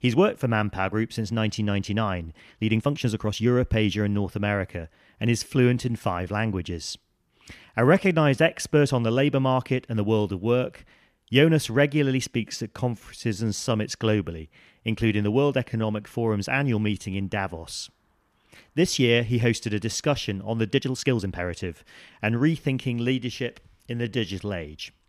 He's worked for Manpower Group since 1999, leading functions across Europe, Asia, and North America, and is fluent in five languages. A recognized expert on the labor market and the world of work, Jonas regularly speaks at conferences and summits globally, including the World Economic Forum's annual meeting in Davos. This year, he hosted a discussion on the digital skills imperative and rethinking leadership in the digital age.